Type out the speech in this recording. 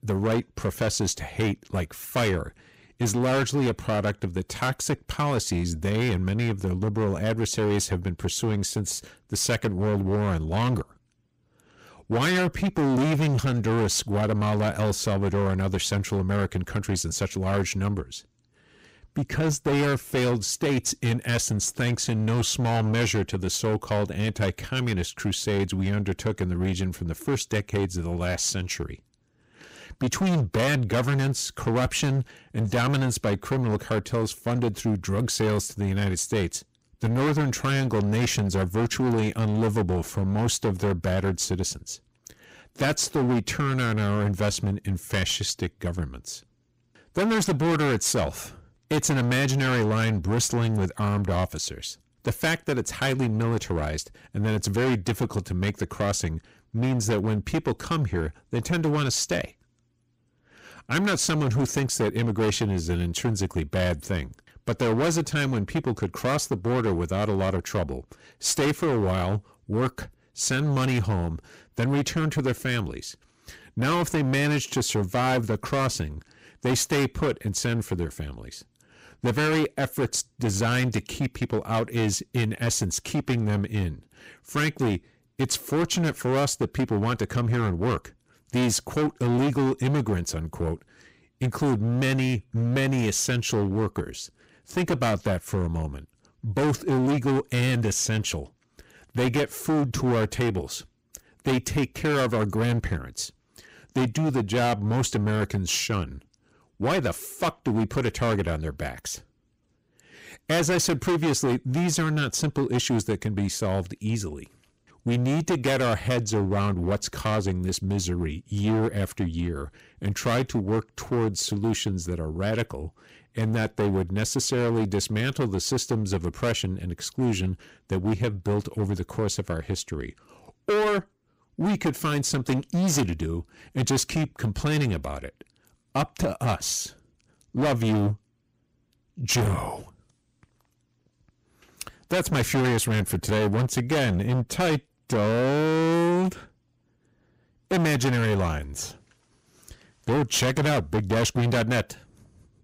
the right professes to hate like fire is largely a product of the toxic policies they and many of their liberal adversaries have been pursuing since the Second World War and longer. Why are people leaving Honduras, Guatemala, El Salvador, and other Central American countries in such large numbers? Because they are failed states, in essence, thanks in no small measure to the so called anti communist crusades we undertook in the region from the first decades of the last century. Between bad governance, corruption, and dominance by criminal cartels funded through drug sales to the United States, the Northern Triangle nations are virtually unlivable for most of their battered citizens. That's the return on our investment in fascistic governments. Then there's the border itself. It's an imaginary line bristling with armed officers. The fact that it's highly militarized and that it's very difficult to make the crossing means that when people come here, they tend to want to stay. I'm not someone who thinks that immigration is an intrinsically bad thing, but there was a time when people could cross the border without a lot of trouble, stay for a while, work, send money home, then return to their families. Now, if they manage to survive the crossing, they stay put and send for their families. The very efforts designed to keep people out is, in essence, keeping them in. Frankly, it's fortunate for us that people want to come here and work. These, quote, illegal immigrants, unquote, include many, many essential workers. Think about that for a moment, both illegal and essential. They get food to our tables, they take care of our grandparents, they do the job most Americans shun. Why the fuck do we put a target on their backs? As I said previously, these are not simple issues that can be solved easily. We need to get our heads around what's causing this misery year after year and try to work towards solutions that are radical and that they would necessarily dismantle the systems of oppression and exclusion that we have built over the course of our history. Or we could find something easy to do and just keep complaining about it. Up to us. Love you, Joe. That's my furious rant for today, once again, entitled Imaginary Lines. Go check it out, big green.net.